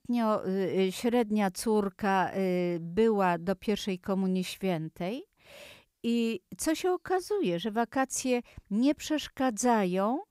y, średnia córka y, była do pierwszej komunii świętej i co się okazuje, że wakacje nie przeszkadzają,